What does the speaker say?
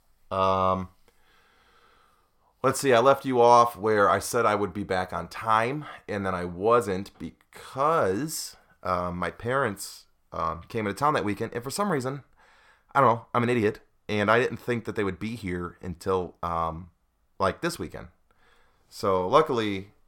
Um Let's see, I left you off where I said I would be back on time, and then I wasn't because um, my parents um, came into town that weekend. And for some reason, I don't know, I'm an idiot, and I didn't think that they would be here until um, like this weekend. So, luckily,